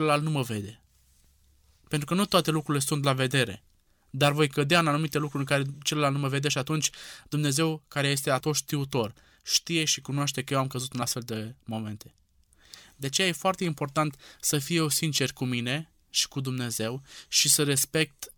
nu mă vede. Pentru că nu toate lucrurile sunt la vedere, dar voi cădea în anumite lucruri în care celălalt nu mă vede și atunci Dumnezeu, care este atot știutor, știe și cunoaște că eu am căzut în astfel de momente. De deci aceea e foarte important să fiu sincer cu mine și cu Dumnezeu și să respect